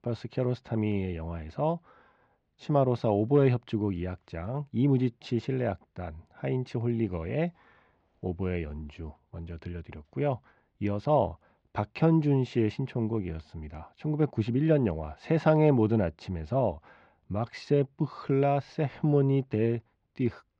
케로스타미의 영화에서 치마로사 오보의 협주곡 이학장 이무지치 실내악단 하인치 홀리거의 오보의 연주 먼저 들려드렸고요. 이어서 박현준씨의 신청곡이었습니다. 1991년 영화 세상의 모든 아침에서 막세프 흘라세모니데